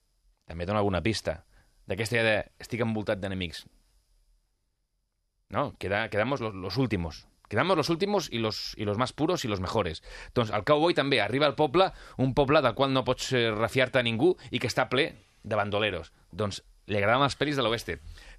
També dona alguna pista d'aquesta idea de estic envoltat d'enemics. No, quedà los los últimos. quedamos los últimos y los y los más puros y los mejores. Doncs, al Cowboy també Arriba al poble, un poble del qual no pots rafiarte a ningú i que està ple de bandoleros. Doncs, li agradan las pelis de l'Oest.